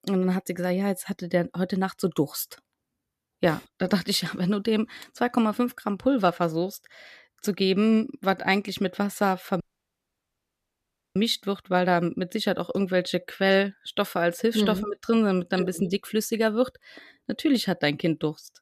und dann hat sie gesagt, ja, jetzt hatte der heute Nacht so Durst. Ja, da dachte ich ja, wenn du dem 2,5 Gramm Pulver versuchst zu geben, was eigentlich mit Wasser vermischt wird, weil da mit Sicherheit auch irgendwelche Quellstoffe als Hilfsstoffe mhm. mit drin sind, damit dann ein bisschen dickflüssiger wird. Natürlich hat dein Kind Durst.